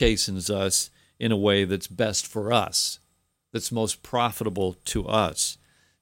us in a way that's best for us, that's most profitable to us,